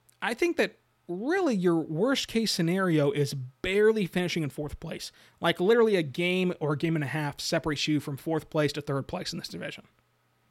I think that. Really, your worst-case scenario is barely finishing in fourth place. Like literally, a game or a game and a half separates you from fourth place to third place in this division.